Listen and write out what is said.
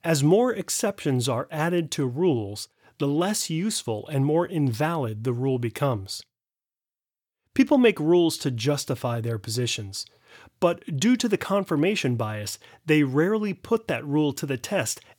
As more exceptions are added to rules, the less useful and more invalid the rule becomes. People make rules to justify their positions. But due to the confirmation bias, they rarely put that rule to the test